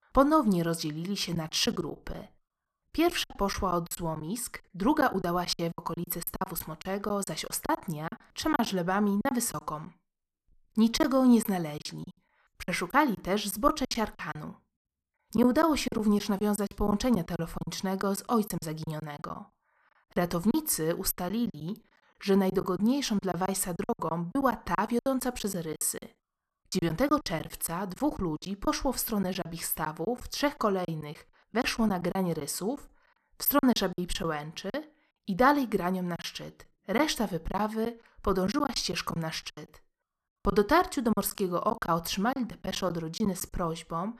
Ponownie rozdzielili się na trzy grupy. Pierwsza poszła od złomisk, druga udała się w okolice stawu smoczego, zaś ostatnia trzema żlebami na wysoką. Niczego nie znaleźli. Przeszukali też zbocze siarkanu. Nie udało się również nawiązać połączenia telefonicznego z ojcem zaginionego. Ratownicy ustalili, że najdogodniejszą dla Wajsa drogą była ta wiodąca przez rysy. 9 czerwca dwóch ludzi poszło w stronę żabich stawów, trzech kolejnych, Weszło na granie rysów w stronę żabiej przełęczy i dalej graniom na szczyt. Reszta wyprawy podążyła ścieżką na szczyt. Po dotarciu do morskiego oka otrzymali depesze od rodziny z prośbą,